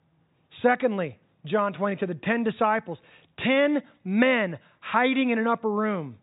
Secondly, John 20 to the ten disciples, ten men hiding in an upper room,